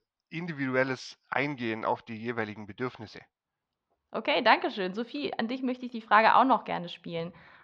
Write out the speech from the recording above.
individuelles Eingehen auf die jeweiligen Bedürfnisse. Okay, danke schön. Sophie, an dich möchte ich die Frage auch noch gerne spielen.